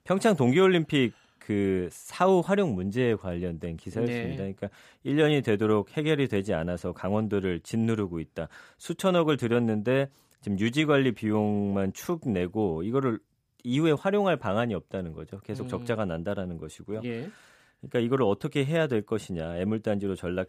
평창 동계올림픽 그~ 사후 활용 문제에 관련된 기사였습니다 그니까 (1년이) 되도록 해결이 되지 않아서 강원도를 짓누르고 있다 수천억을 들였는데 지금 유지관리 비용만 축내고 이거를 이후에 활용할 방안이 없다는 거죠 계속 적자가 난다라는 것이고요 그니까 이거를 어떻게 해야 될 것이냐 애물단지로